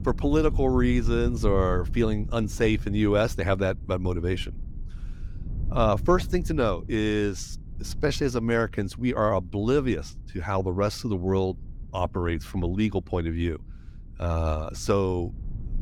for political reasons or feeling unsafe in the US, they have that, that motivation. Uh, first thing to know is, especially as Americans, we are oblivious to how the rest of the world operates from a legal point of view. Uh, so,